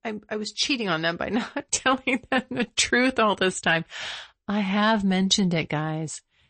I, I, I was cheating on them by not telling them the truth all this time. I have mentioned it, guys.